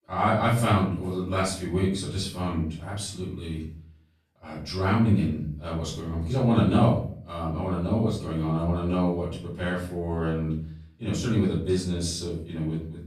I, I found over the last few weeks, i just found absolutely uh, drowning in uh, what's going on, because I want to know, um, I want to know what's going on, I want to know what to prepare for, and you know, certainly with a business of you know with, with